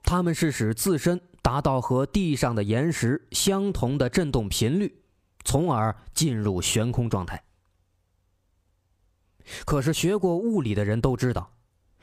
他们是使自身达到和地上的岩石相同的振动频率，从而进入悬空状态。可是，学过物理的人都知道